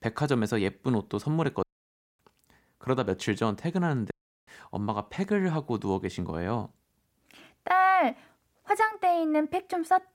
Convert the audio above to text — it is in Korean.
백화점에서 예쁜 옷도 선물했거든요. 그러다 며칠 전 퇴근하는데 엄마가 팩을 하고 누워 계신 거예요. 딸, 화장대에 있는 팩좀